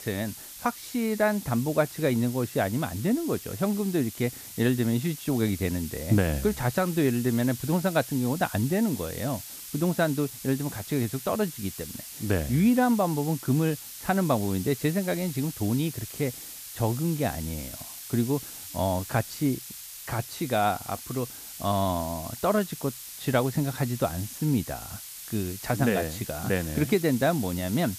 확실한 담보 가치가 있는 것이 아니면 안 되는 거죠. 현금도 이렇게 예를 들면 실질 조각이 되는데, 네. 그 자산도 예를 들면 부동산 같은 경우도 안 되는 거예요. 부동산도 예를 들면 가치가 계속 떨어지기 때문에 네. 유일한 방법은 금을 사는 방법인데 제 생각에는 지금 돈이 그렇게 적은 게 아니에요. 그리고 어 가치 가치가 앞으로 어 떨어질 것이라고 생각하지도 않습니다. 그 자산 네, 가치가 네네. 그렇게 된다면 뭐냐면